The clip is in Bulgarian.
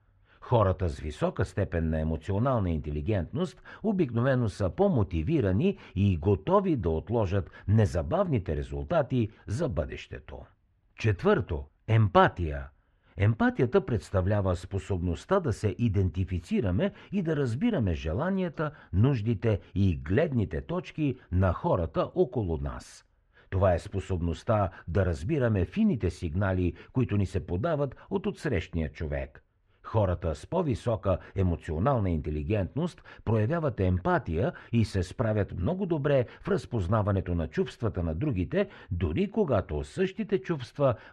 Хората с висока степен на емоционална интелигентност обикновено са по-мотивирани и готови да отложат незабавните резултати за бъдещето. Четвърто емпатия. Емпатията представлява способността да се идентифицираме и да разбираме желанията, нуждите и гледните точки на хората около нас. Това е способността да разбираме фините сигнали, които ни се подават от отсрещния човек. Хората с по-висока емоционална интелигентност проявяват емпатия и се справят много добре в разпознаването на чувствата на другите, дори когато същите чувства